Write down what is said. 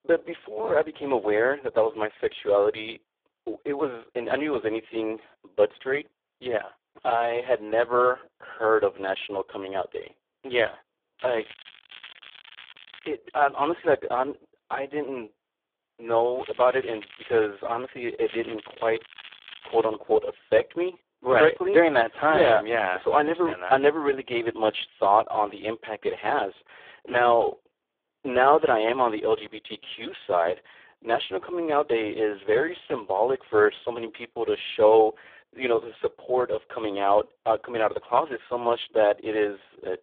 but before i became aware that that was my sexuality it was and i knew it was anything but straight yeah i had never heard of national coming out day yeah like it I, honestly like I, I didn't know about it and because honestly it didn't quite quote-unquote affect me directly right. during that time yeah, yeah so i never that. i never really gave it much thought on the impact it has now mm-hmm. now that i am on the lgbtq side national coming out day is very symbolic for so many people to show you know the support of coming out uh, coming out of the closet so much that it is